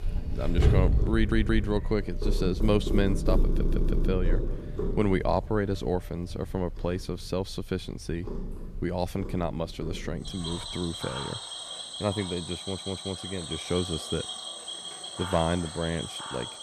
i'm just going to read real quick it just says most men stop at failure when we operate as orphans or from a place of self-sufficiency we often cannot muster the strength to move through failure. And I think that just once again just shows us that the vine, the branch, like